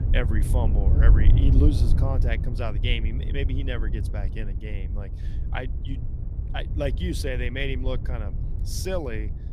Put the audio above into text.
every fumble, or every he loses contact, comes out of the game. He maybe he never gets back in a game. Like I, you, I like you say, they made him look kind of silly,